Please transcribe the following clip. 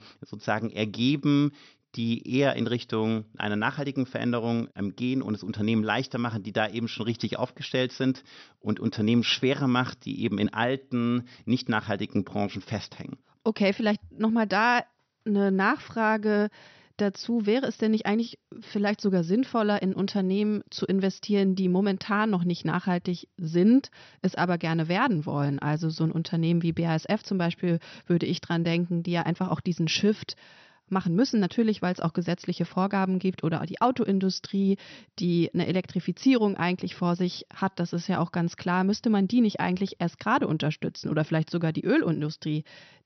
sozusagen ergeben, die eher in Richtung einer nachhaltigen Veränderung ähm, gehen und das Unternehmen leichter machen, die da eben schon richtig aufgestellt sind und Unternehmen schwerer macht, die eben in alten, nicht nachhaltigen Branchen festhängen. Okay, vielleicht nochmal da eine Nachfrage. Dazu wäre es denn nicht eigentlich vielleicht sogar sinnvoller, in Unternehmen zu investieren, die momentan noch nicht nachhaltig sind, es aber gerne werden wollen. Also so ein Unternehmen wie BASF zum Beispiel würde ich dran denken, die ja einfach auch diesen Shift machen müssen, natürlich weil es auch gesetzliche Vorgaben gibt oder die Autoindustrie, die eine Elektrifizierung eigentlich vor sich hat. Das ist ja auch ganz klar. Müsste man die nicht eigentlich erst gerade unterstützen oder vielleicht sogar die Ölindustrie,